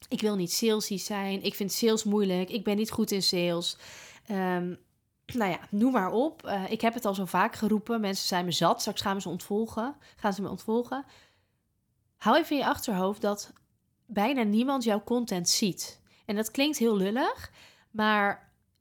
Ik wil niet salesy zijn. Ik vind sales moeilijk. Ik ben niet goed in sales. Um, nou ja, noem maar op. Uh, ik heb het al zo vaak geroepen. Mensen zijn me zat. Soms gaan ze ontvolgen. Gaan ze me ontvolgen. Hou even in je achterhoofd dat bijna niemand jouw content ziet. En dat klinkt heel lullig... maar